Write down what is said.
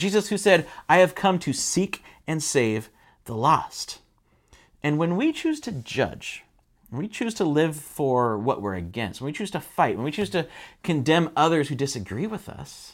Jesus who said, I have come to seek and save the lost. And when we choose to judge, when we choose to live for what we're against, when we choose to fight, when we choose to condemn others who disagree with us,